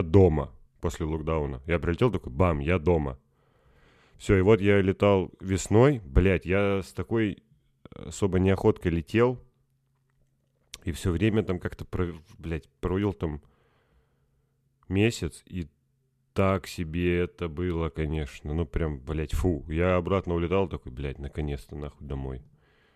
дома после локдауна. Я прилетел такой, бам, я дома. Все, и вот я летал весной. Блядь, я с такой особо неохоткой летел. И все время там как-то, пров... блядь, провел там месяц и так себе это было, конечно, ну прям, блядь, фу, я обратно улетал, такой, блядь, наконец-то, нахуй, домой,